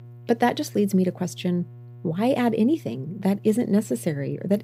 But that just leads me to question, why add anything that isn't necessary or that